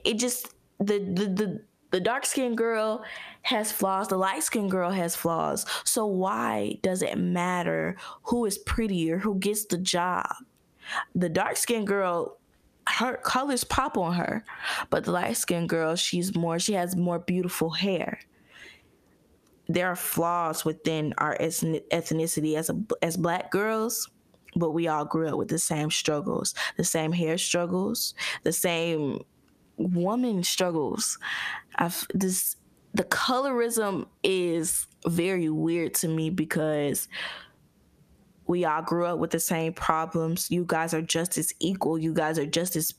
the, the, the, the dark skinned girl has flaws the light skinned girl has flaws so why does it matter who is prettier who gets the job the dark skinned girl her colors pop on her but the light skinned girl she's more she has more beautiful hair there are flaws within our ethnicity as a, as black girls but we all grew up with the same struggles the same hair struggles the same Woman struggles. I've, this the colorism is very weird to me because we all grew up with the same problems. You guys are just as equal. You guys are just as